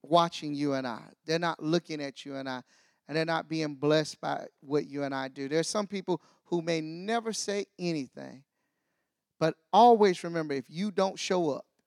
watching you and I. They're not looking at you and I. And they're not being blessed by what you and I do. There are some people who may never say anything, but always remember if you don't show up,